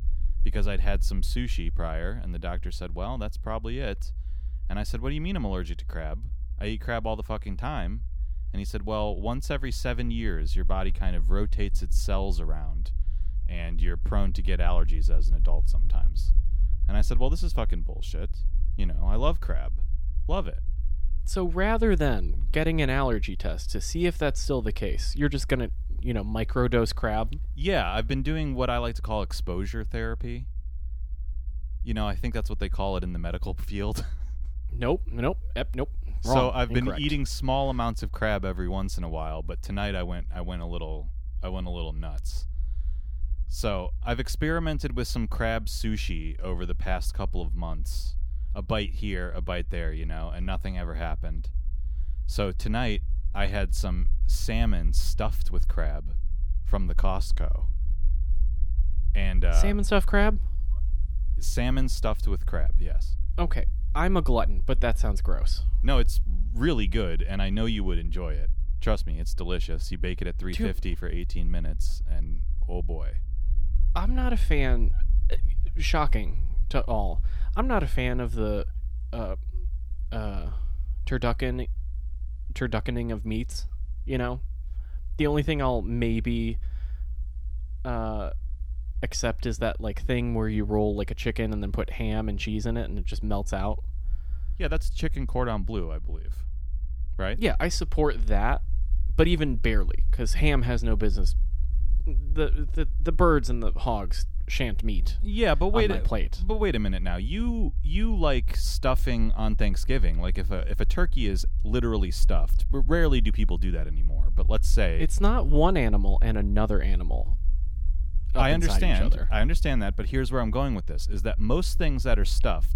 because I'd had some sushi prior, and the doctor said, "Well, that's probably it." And I said, What do you mean I'm allergic to crab? I eat crab all the fucking time. And he said, Well, once every seven years, your body kind of rotates its cells around and you're prone to get allergies as an adult sometimes. And I said, Well, this is fucking bullshit. You know, I love crab. Love it. So rather than getting an allergy test to see if that's still the case, you're just going to, you know, microdose crab? Yeah, I've been doing what I like to call exposure therapy. You know, I think that's what they call it in the medical field. Nope, nope, yep, nope. Wrong. So I've Incorrect. been eating small amounts of crab every once in a while, but tonight I went I went a little I went a little nuts. So I've experimented with some crab sushi over the past couple of months. A bite here, a bite there, you know, and nothing ever happened. So tonight I had some salmon stuffed with crab from the Costco. And uh, Salmon stuffed crab? Salmon stuffed with crab, yes. Okay. I'm a glutton, but that sounds gross. No, it's really good, and I know you would enjoy it. Trust me, it's delicious. You bake it at 350 Dude, for 18 minutes, and oh boy. I'm not a fan. Shocking to all. I'm not a fan of the uh, uh, turducken, turduckening of meats, you know? The only thing I'll maybe. Uh, Except is that like thing where you roll like a chicken and then put ham and cheese in it and it just melts out. Yeah, that's chicken cordon bleu, I believe. Right? Yeah, I support that, but even barely, because ham has no business the, the the birds and the hogs shan't meet a yeah, plate. But wait a minute now. You you like stuffing on Thanksgiving. Like if a if a turkey is literally stuffed, but rarely do people do that anymore. But let's say It's not one animal and another animal. I understand I understand that, but here's where I'm going with this is that most things that are